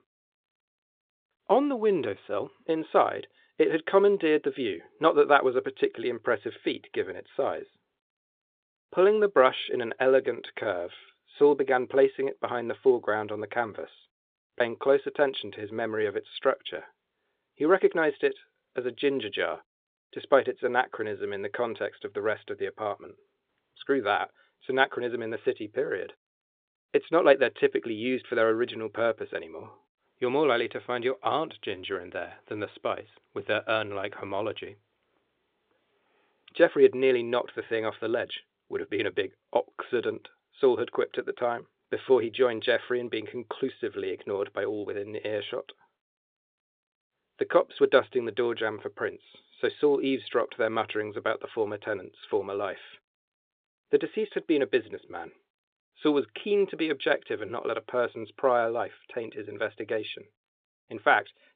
On the windowsill, inside, it had commandeered the view, not that that was a particularly impressive feat given its size. Pulling the brush in an elegant curve, Saul began placing it behind the foreground on the canvas, paying close attention to his memory of its structure. He recognised it as a ginger jar despite its anachronism in the context of the rest of the apartment screw that it's anachronism in the city period it's not like they're typically used for their original purpose anymore you're more likely to find your aunt ginger in there than the spice with their urn-like homology Geoffrey had nearly knocked the thing off the ledge would have been a big accident Saul had quipped at the time before he joined Geoffrey in being conclusively ignored by all within earshot the cops were dusting the door jam for prints, so saul eavesdropped their mutterings about the former tenant's former life. the deceased had been a businessman. saul was keen to be objective and not let a person's prior life taint his investigation. in fact,